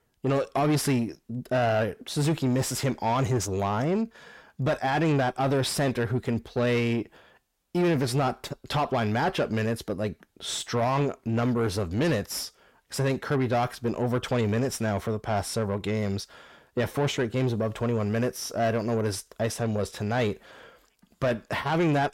you know, obviously uh, Suzuki misses him on his line, but adding that other center who can play. Even if it's not t- top line matchup minutes, but like strong numbers of minutes, because I think Kirby Doc's been over twenty minutes now for the past several games. Yeah, four straight games above twenty one minutes. I don't know what his ice time was tonight, but having that